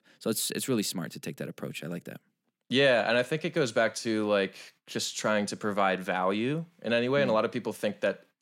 So it's it's really smart to take that approach. I like that. Yeah, and I think it goes back to like just trying to provide value in any way. Mm-hmm. And a lot of people think that